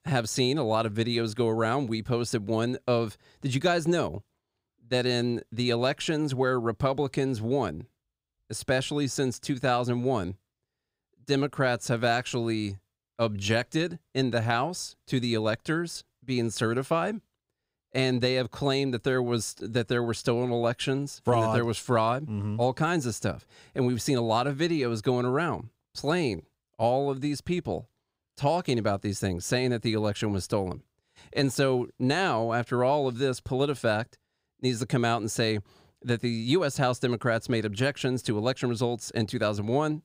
have seen a lot of videos go around. We posted one of. Did you guys know that in the elections where Republicans won, especially since 2001, Democrats have actually objected in the House to the electors being certified, and they have claimed that there was that there were stolen elections, fraud. And that there was fraud, mm-hmm. all kinds of stuff. And we've seen a lot of videos going around, playing all of these people talking about these things, saying that the election was stolen. And so now after all of this, PolitiFact needs to come out and say that the U.S. House Democrats made objections to election results in